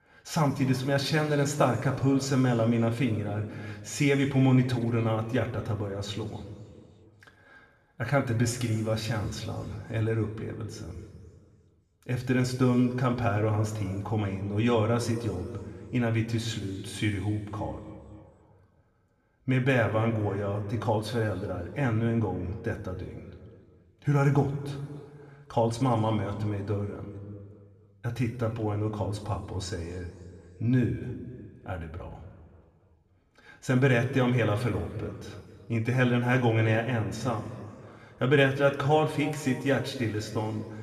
Samtidigt som jag känner den starka pulsen mellan mina fingrar ser vi på monitorerna att hjärtat har börjat slå. Jag kan inte beskriva känslan eller upplevelsen. Efter en stund kan Per och hans team komma in och göra sitt jobb innan vi till slut syr ihop Karl. Med bävan går jag till Karls föräldrar ännu en gång detta dygn. Hur har det gått? Karls mamma möter mig i dörren. Jag tittar på en och Karls pappa och säger Nu är det bra. Sen berättar jag om hela förloppet. Inte heller den här gången jag är jag ensam. Jag berättar att Karl fick sitt hjärtstillestånd